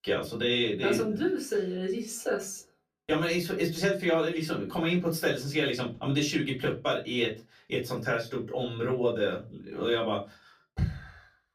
Alltså det det, det är är... som du säger det, gissas. Ja, men Speciellt för jag liksom, kommer in på ett ställe som ser jag liksom, ja, men det är 20 pluppar i ett, i ett sånt här stort område. och jag bara...